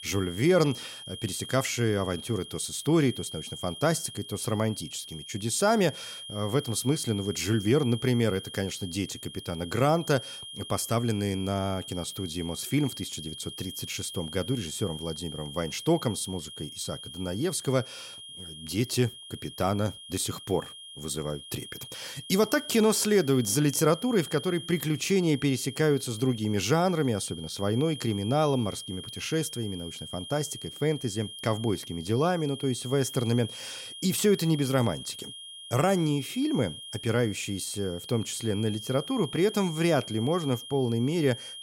Жюль Верн, пересекавшие авантюры то с историей, то с научной фантастикой, то с романтическими чудесами. В этом смысле, ну вот Жюль Верн, например, это, конечно, дети капитана Гранта, поставленные на киностудию студии «Мосфильм» в 1936 году режиссером Владимиром Вайнштоком с музыкой Исаака Данаевского «Дети капитана до сих пор» вызывают трепет. И вот так кино следует за литературой, в которой приключения пересекаются с другими жанрами, особенно с войной, криминалом, морскими путешествиями, научной фантастикой, фэнтези, ковбойскими делами, ну то есть вестернами. И все это не без романтики. Ранние фильмы, опирающиеся в том числе на литературу, при этом вряд ли можно в полной мере